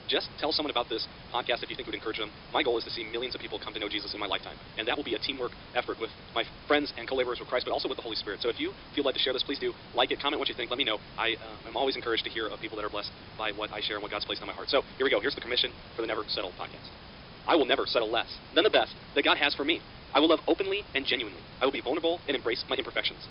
Just tell someone about this podcast if you think it would encourage them. My goal is to see millions of people come to know Jesus in my lifetime, and that will be a teamwork effort with. My f- friends and co laborers with Christ, but also with the Holy Spirit. So if you feel led to share this, please do like it, comment what you think, let me know. I uh, am always encouraged to hear of people that are blessed by what I share and what God's placed on my heart. So here we go. Here's the commission for the Never Settle podcast I will never settle less than the best that God has for me. I will love openly and genuinely, I will be vulnerable and embrace my imperfections.